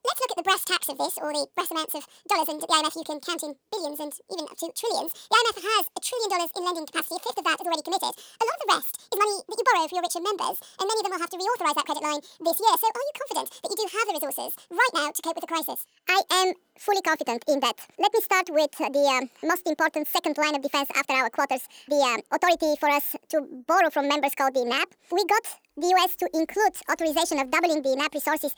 let's look at the brass tax of this or the brass amounts of dollars, and at the IMF, you can count in. Billions and even up to trillions. The IMF has a trillion dollars in lending capacity. A fifth of that is already committed. A lot of the rest is money that you borrow from your richer members, and many of them will have to reauthorize that credit line this year. So, are you confident that you do have the resources right now to cope with the crisis? I am fully confident in that. Let me start with the. Um most important second line of defense after our quarters, the um, authority for us to borrow from members called the NAP. We got the U.S. to include authorization of doubling the NAP resources